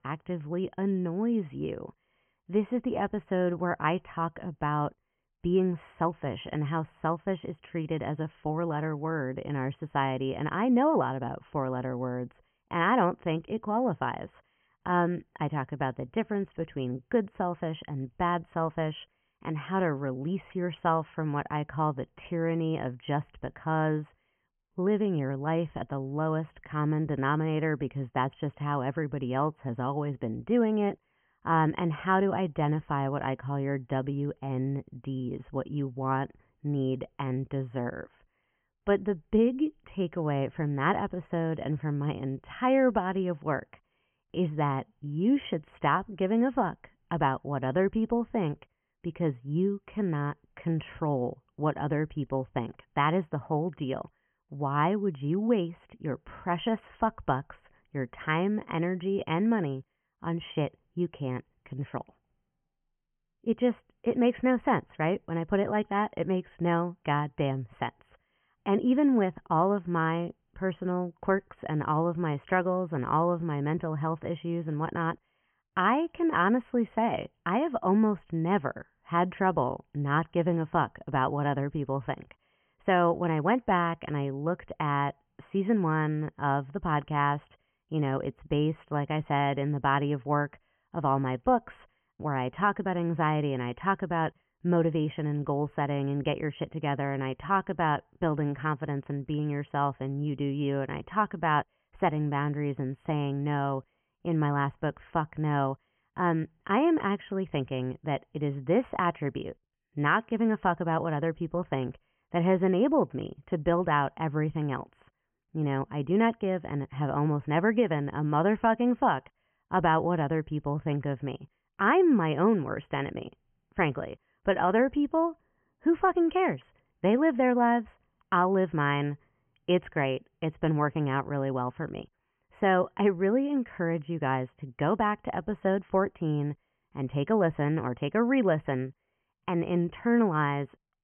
actively annoys you. This is the episode where I talk about being selfish and how selfish is treated as a four letter word in our society. And I know a lot about four letter words and I don't think it qualifies. Um, I talk about the difference between good selfish and bad selfish. And how to release yourself from what I call the tyranny of just because, living your life at the lowest common denominator, because that's just how everybody else has always been doing it, um, and how to identify what I call your WNDs, what you want, need, and deserve. But the big takeaway from that episode and from my entire body of work is that you should stop giving a fuck about what other people think because you cannot control what other people think. that is the whole deal. why would you waste your precious fuck bucks, your time, energy, and money on shit you can't control? it just, it makes no sense. right, when i put it like that, it makes no goddamn sense. and even with all of my personal quirks and all of my struggles and all of my mental health issues and whatnot, i can honestly say i have almost never. Had trouble not giving a fuck about what other people think. So when I went back and I looked at season one of the podcast, you know, it's based, like I said, in the body of work of all my books where I talk about anxiety and I talk about motivation and goal setting and get your shit together and I talk about building confidence and being yourself and you do you and I talk about setting boundaries and saying no in my last book, Fuck No. Um, I am actually thinking that it is this attribute, not giving a fuck about what other people think, that has enabled me to build out everything else. You know, I do not give and have almost never given a motherfucking fuck about what other people think of me. I'm my own worst enemy, frankly, but other people, who fucking cares? They live their lives, I'll live mine. It's great. It's been working out really well for me. So, I really encourage you guys to go back to episode 14 and take a listen or take a re listen and internalize